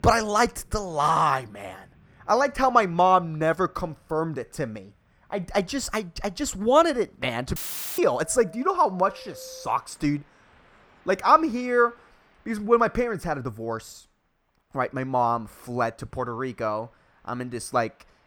but I liked the lie, man. I liked how my mom never confirmed it to me. I, I just I, I just wanted it, man, to real. It's like, do you know how much this sucks, dude? Like, I'm here because when my parents had a divorce, right, my mom fled to Puerto Rico. I'm in this like